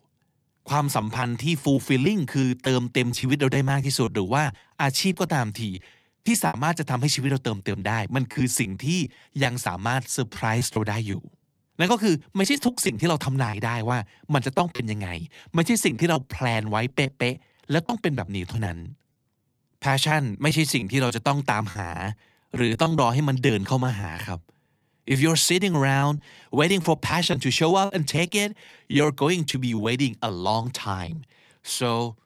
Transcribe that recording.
ความสัมพันธ์ที่ฟูลฟิลลิงคือเติมเต็มชีวิตเราได้มากที่สุดหรือว่าอาชีพก็ตามที่ที่สามารถจะทำให้ชีวิตเราเติมเติมได้มันคือสิ่งที่ยังสามารถเซอร์ไพรส์เราได้อยู่และก็คือไม่ใช่ทุกสิ่งที่เราทำนายได้ว่ามันจะต้องเป็นยังไงไม่ใช่สิ่งที่เราแพลนไว้เป๊ะแล้วต้องเป็นแบบนี้เท่านั้นแพชชั่นไม่ใช่สิ่งที่เราจะต้องตามหาหรือต้องรอให้มันเดินเข้ามาหาครับ If you're sitting around waiting for passion to show up and take it, you're going to be waiting a long time. So